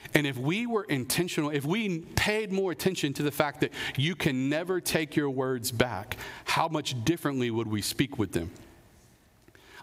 And if we were intentional, if we paid more attention to the fact that you can never take your words back, how much differently would we speak with them?